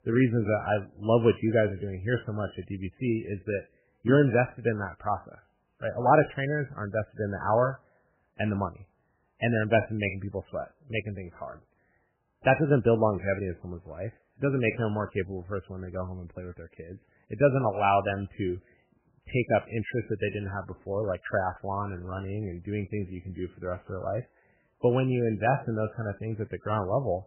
the reasons that I love what you guys are doing here so much at DBC is that you're invested in that process, right? A lot of trainers are invested in the hour and the money, and they're invested in making people sweat, making things hard. That doesn't build longevity in someone's life. It doesn't make them a more capable person when they go home and play with their kids. It doesn't allow them to take up interests that they didn't have before, like triathlon and running and doing things that you can do for the rest of their life. But when you invest in those kind of things at the ground level,